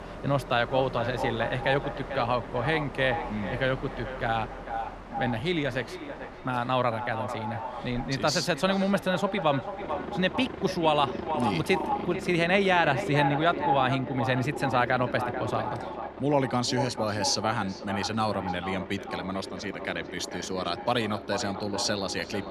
ja nostaa joku outoa esille. Ehkä joku tykkää haukkoa henkeä, mm. ehkä joku tykkää mennä hiljaiseksi, mä nauran käytän siinä. Niin, niin siis, taas se, että se on niin kuin mun mielestä sellainen sopivan, ne se niin pikkusuola, niin. mutta kun siihen ei jäädä, siihen niin kuin jatkuvaan hinkumiseen, niin sitten sen saa aika nopeasti pois alta. Mulla oli myös yhdessä vaiheessa vähän meni se nauraminen liian pitkälle, mä nostan siitä käden pystyyn suoraan, että pariin otteeseen on tullut sellaisia